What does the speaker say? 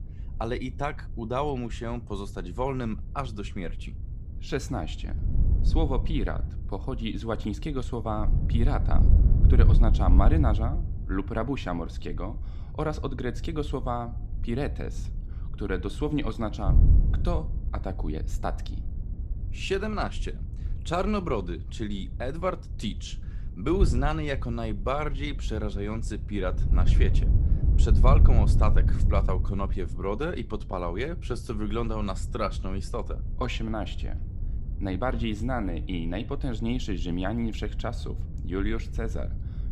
ale i tak udało mu się pozostać wolnym aż do śmierci. 16. Słowo pirat pochodzi z łacińskiego słowa pirata, które oznacza marynarza lub rabusia morskiego, oraz od greckiego słowa piretes, które dosłownie oznacza kto atakuje statki? 17. Czarnobrody, czyli Edward Teach, był znany jako najbardziej przerażający pirat na świecie. Przed walką o statek wplatał konopie w brodę i podpalał je, przez co wyglądał na straszną istotę. 18. Najbardziej znany i najpotężniejszy rzymianin wszechczasów, Juliusz Cezar,